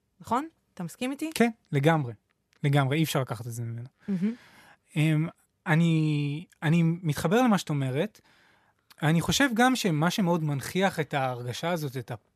נכון? אתה מסכים איתי? כן, לגמרי. לגמרי, אי אפשר לקחת את זה ממנו. Mm-hmm. Um, אני, אני מתחבר למה שאת אומרת, אני חושב גם שמה שמאוד מנכיח את ההרגשה הזאת, את